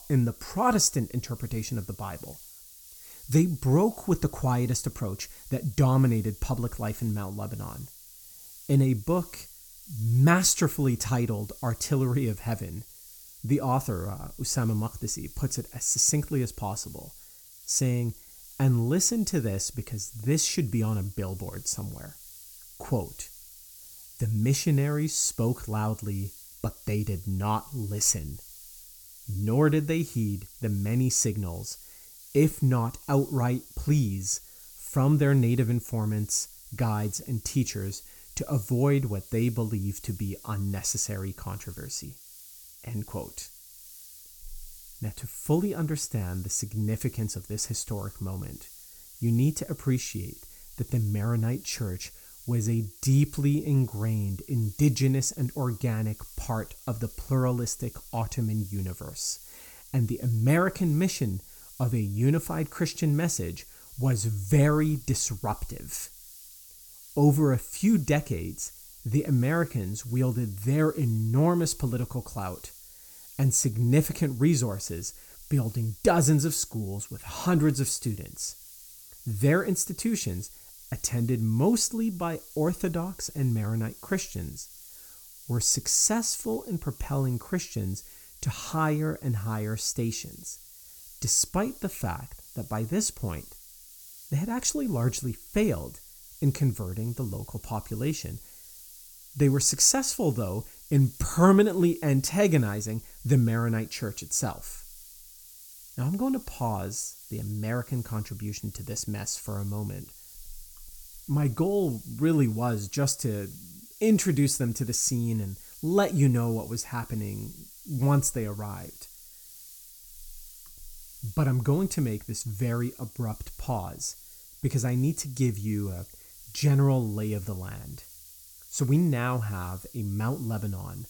in the Protestant interpretation of the Bible. They broke with the quietest approach that dominated public life in Mount Lebanon. In a book masterfully titled Artillery of Heaven, the author, uh, Usama Maktisi, puts it as succinctly as possible, saying, And listen to this because this should be on a billboard somewhere. Quote The missionaries spoke loudly, but they did not listen, nor did they heed the many signals. If not outright pleas from their native informants, guides, and teachers to avoid what they believe to be unnecessary controversy. End quote. Now, to fully understand the significance of this historic moment, you need to appreciate that the Maronite Church was a deeply ingrained, indigenous, and organic part of the pluralistic Ottoman universe, and the American mission. Of a unified Christian message was very disruptive. Over a few decades, the Americans wielded their enormous political clout and significant resources, building dozens of schools with hundreds of students. Their institutions, attended mostly by Orthodox and Maronite Christians, were successful in propelling Christians to higher and higher stations. Despite the fact that by this point, they had actually largely failed in converting the local population. They were successful, though, in permanently antagonizing the Maronite church itself. Now, I'm going to pause the American contribution to this mess for a moment. My goal really was just to introduce them to the scene and let you know what was happening once they arrived. But I'm going to make this very abrupt pause because I need to give you a general lay of the land. So we now have a Mount Lebanon